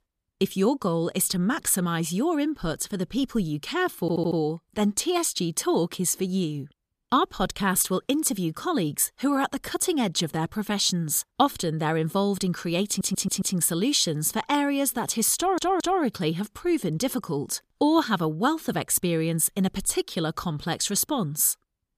If your goal is to maximise your input for the people you care for, then TSG Talk is for you. Our podcast will interview colleagues who are at the cutting edge of their professions. Often they're involved in creating solutions for areas that historically have proven difficult or have a wealth of experience in a particular complex response.